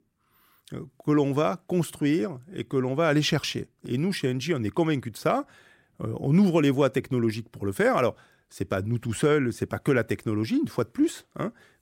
que l'on va construire et que l'on va aller chercher. Et nous, chez NJ, on est convaincus de ça. On ouvre les voies technologiques pour le faire. Alors, ce n'est pas nous tout seuls, ce n'est pas que la technologie, une fois de plus. Hein,